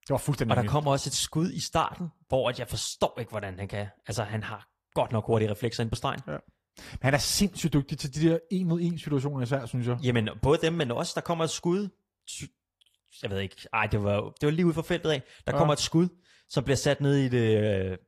Det var fuldstændig Og der mindre. kommer også et skud i starten, hvor jeg forstår ikke, hvordan han kan. Altså, han har godt nok hurtige reflekser ind på stregen. Ja. Men han er sindssygt dygtig til de der en-mod-en-situationer især, synes jeg. Jamen, både dem, men også, der kommer et skud. Jeg ved ikke. Ej, det var, det var lige ud for feltet af. Der ja. kommer et skud, som bliver sat ned i det,